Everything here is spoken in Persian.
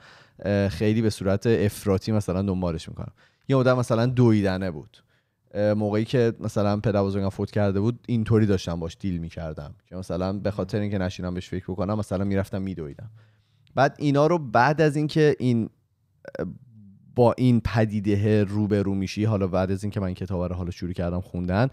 خیلی به صورت افراتی مثلا دنبالش میکنم یه مدت مثلا دویدنه بود موقعی که مثلا پدوازوگان فوت کرده بود اینطوری داشتم باش دیل میکردم یا مثلاً که مثلا به خاطر اینکه نشینم بهش فکر بکنم مثلا میرفتم میدویدم بعد اینا رو بعد از اینکه این, که این... با این پدیده روبرو میشی حالا بعد از اینکه من کتاب رو حالا شروع کردم خوندن